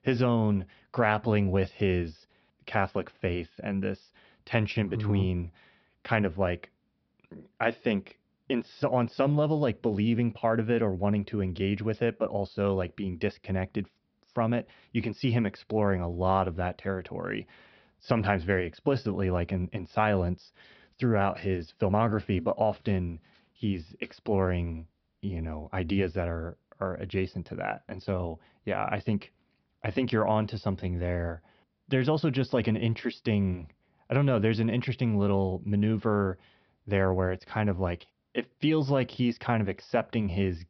his own grappling with his catholic faith and this tension between mm-hmm. kind of like i think in so, on some level like believing part of it or wanting to engage with it but also like being disconnected f- from it you can see him exploring a lot of that territory sometimes very explicitly like in in silence throughout his filmography but often he's exploring you know ideas that are are adjacent to that. And so, yeah, I think I think you're on to something there. There's also just like an interesting, I don't know, there's an interesting little maneuver there where it's kind of like it feels like he's kind of accepting his